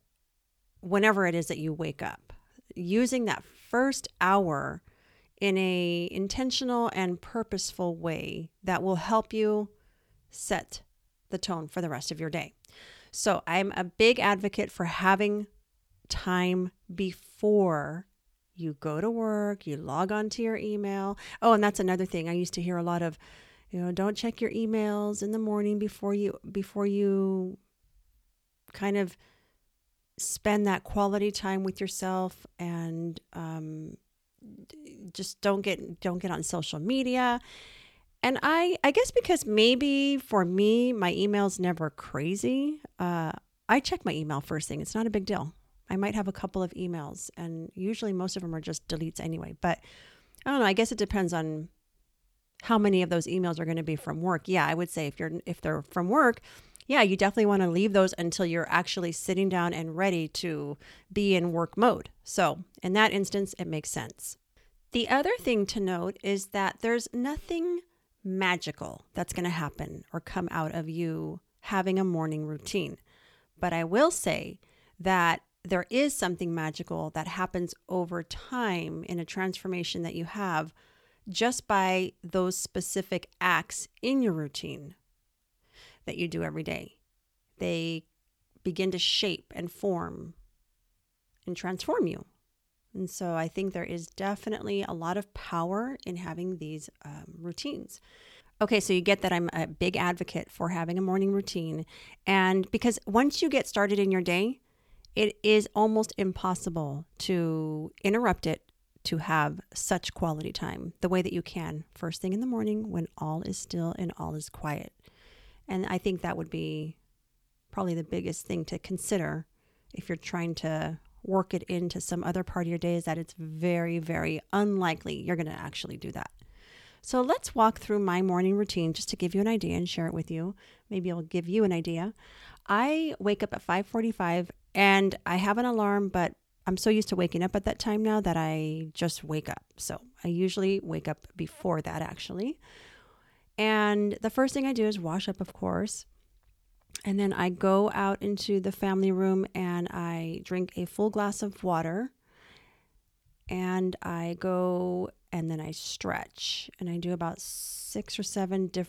whenever it is that you wake up using that first hour in a intentional and purposeful way that will help you set the tone for the rest of your day so i'm a big advocate for having time before you go to work you log on to your email oh and that's another thing i used to hear a lot of you know don't check your emails in the morning before you before you kind of spend that quality time with yourself and um, just don't get don't get on social media and I I guess because maybe for me, my email's never crazy. Uh, I check my email first thing. It's not a big deal. I might have a couple of emails and usually most of them are just deletes anyway. But I don't know, I guess it depends on how many of those emails are gonna be from work. Yeah, I would say if you're if they're from work, yeah, you definitely wanna leave those until you're actually sitting down and ready to be in work mode. So in that instance, it makes sense. The other thing to note is that there's nothing Magical that's going to happen or come out of you having a morning routine. But I will say that there is something magical that happens over time in a transformation that you have just by those specific acts in your routine that you do every day. They begin to shape and form and transform you. And so, I think there is definitely a lot of power in having these um, routines. Okay, so you get that I'm a big advocate for having a morning routine. And because once you get started in your day, it is almost impossible to interrupt it to have such quality time the way that you can first thing in the morning when all is still and all is quiet. And I think that would be probably the biggest thing to consider if you're trying to work it into some other part of your day is that it's very, very unlikely you're gonna actually do that. So let's walk through my morning routine just to give you an idea and share it with you. Maybe I'll give you an idea. I wake up at 545 and I have an alarm, but I'm so used to waking up at that time now that I just wake up. So I usually wake up before that actually. And the first thing I do is wash up of course and then i go out into the family room and i drink a full glass of water and i go and then i stretch and i do about 6 or 7